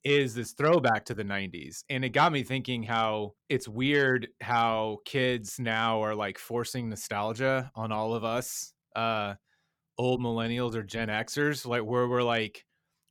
is this throwback to the 90s. And it got me thinking how it's weird how kids now are like forcing nostalgia on all of us uh, Old millennials or Gen Xers, like where we're like,